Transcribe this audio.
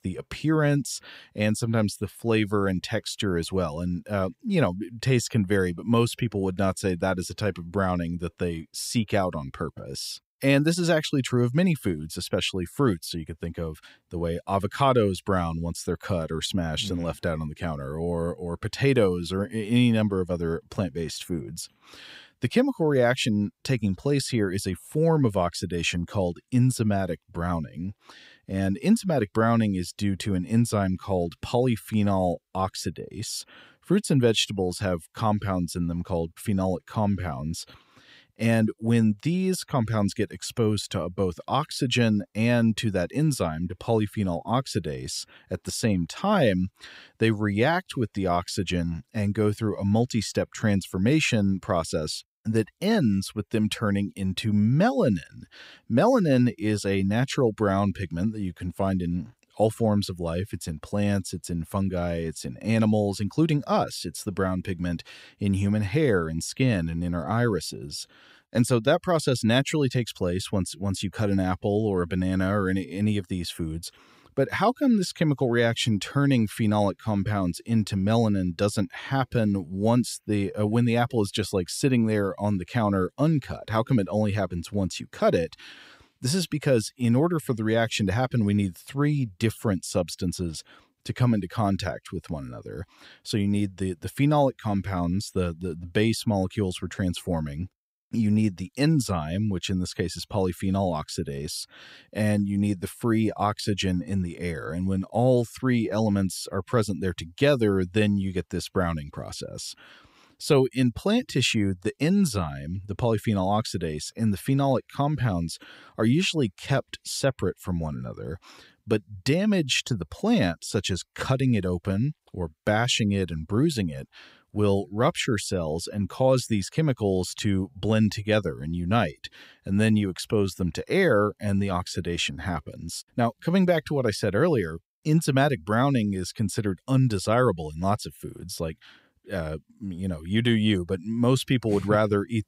the appearance and sometimes the flavor and texture as well. And, uh, you know, taste can vary, but most people would not say that is a type of browning that they seek out on purpose. And this is actually true of many foods, especially fruits. So you could think of the way avocados brown once they're cut or smashed mm-hmm. and left out on the counter, or, or potatoes, or any number of other plant based foods. The chemical reaction taking place here is a form of oxidation called enzymatic browning. And enzymatic browning is due to an enzyme called polyphenol oxidase. Fruits and vegetables have compounds in them called phenolic compounds. And when these compounds get exposed to both oxygen and to that enzyme, to polyphenol oxidase, at the same time, they react with the oxygen and go through a multi step transformation process that ends with them turning into melanin. Melanin is a natural brown pigment that you can find in all forms of life it's in plants it's in fungi it's in animals including us it's the brown pigment in human hair and skin and in our irises and so that process naturally takes place once once you cut an apple or a banana or any any of these foods but how come this chemical reaction turning phenolic compounds into melanin doesn't happen once the uh, when the apple is just like sitting there on the counter uncut how come it only happens once you cut it this is because, in order for the reaction to happen, we need three different substances to come into contact with one another. So, you need the, the phenolic compounds, the, the, the base molecules we're transforming. You need the enzyme, which in this case is polyphenol oxidase, and you need the free oxygen in the air. And when all three elements are present there together, then you get this browning process. So in plant tissue the enzyme the polyphenol oxidase and the phenolic compounds are usually kept separate from one another but damage to the plant such as cutting it open or bashing it and bruising it will rupture cells and cause these chemicals to blend together and unite and then you expose them to air and the oxidation happens. Now coming back to what I said earlier enzymatic browning is considered undesirable in lots of foods like uh you know you do you but most people would rather eat